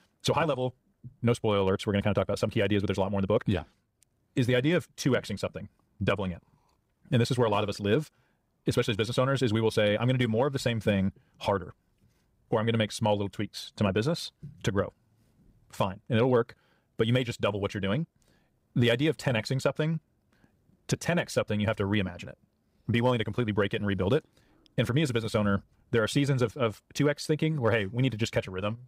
So high level, no spoiler alerts. We're going to kind of talk about some key ideas but there's a lot more in the book. Yeah. Is the idea of 2xing something, doubling it. And this is where a lot of us live, especially as business owners, is we will say, I'm going to do more of the same thing harder. Or I'm going to make small little tweaks to my business to grow. Fine. And it'll work, but you may just double what you're doing. The idea of 10xing something, to 10x something you have to reimagine it be willing to completely break it and rebuild it and for me as a business owner there are seasons of, of 2x thinking where hey we need to just catch a rhythm